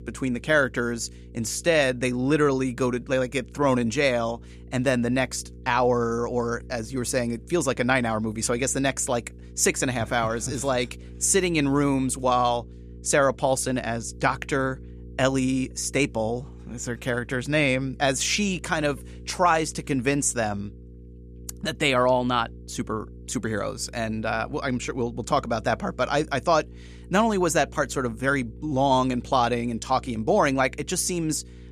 between the characters instead they literally go to they like get thrown in jail and then the next hour or as you were saying it feels like a nine hour movie so i guess the next like six and a half hours is like sitting in rooms while sarah paulson as dr ellie staple is her character's name as she kind of tries to convince them that they are all not super Superheroes, and uh, well, I'm sure we'll we'll talk about that part. But I I thought not only was that part sort of very long and plotting and talky and boring, like it just seems